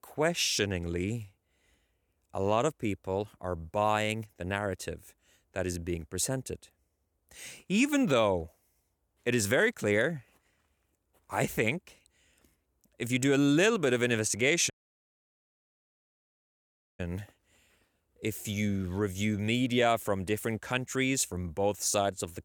a lot of people are buying the narrative that is being presented. Even though it is very clear, I think, if you do a little bit of an investigation, if you review media from different countries from both sides of the